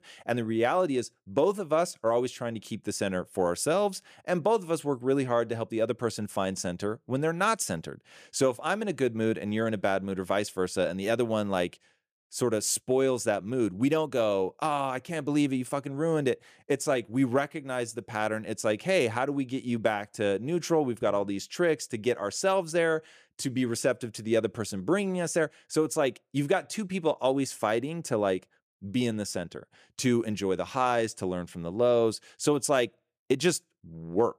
And the reality is, both of us are always trying to keep the center for ourselves, and both of us work really hard to help the other person find center when they're not centered. So if I'm in a good mood and you're in a bad mood, or vice versa, and the other one like. Sort of spoils that mood. We don't go, oh I can't believe it. You fucking ruined it. It's like we recognize the pattern. It's like, hey, how do we get you back to neutral? We've got all these tricks to get ourselves there, to be receptive to the other person bringing us there. So it's like you've got two people always fighting to like be in the center, to enjoy the highs, to learn from the lows. So it's like it just